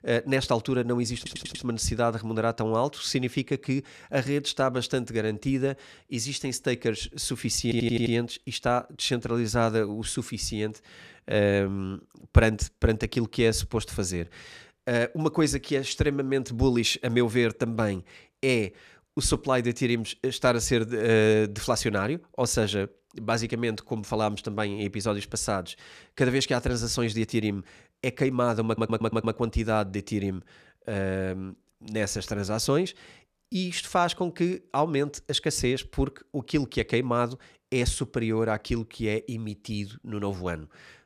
nesta altura não existe uma necessidade de remunerar tão alto. Significa que a rede está bastante garantida, existem stakers suficientes e está descentralizada o suficiente um, perante, perante aquilo que é suposto fazer. Uh, uma coisa que é extremamente bullish, a meu ver, também é o supply de Ethereum estar a ser uh, deflacionário. Ou seja, basicamente, como falámos também em episódios passados, cada vez que há transações de Ethereum, é queimada uma quantidade de Ethereum uh, nessas transações. E isto faz com que aumente a escassez, porque aquilo que é queimado é superior àquilo que é emitido no novo ano.